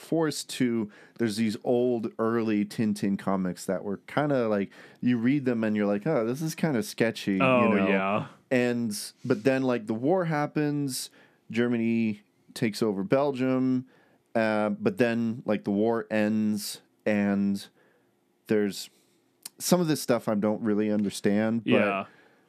forced to. There's these old early Tintin comics that were kind of like you read them and you're like, oh, this is kind of sketchy. Oh, you know? yeah. And but then like the war happens, Germany. Takes over Belgium, uh, but then, like, the war ends, and there's some of this stuff I don't really understand. But yeah,